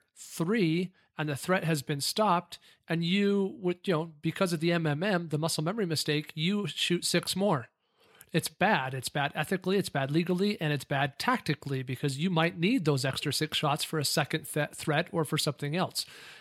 three, and the threat has been stopped. And you would, you know, because of the MMM, the muscle memory mistake, you shoot six more. It's bad. It's bad ethically. It's bad legally. And it's bad tactically because you might need those extra six shots for a second th- threat or for something else.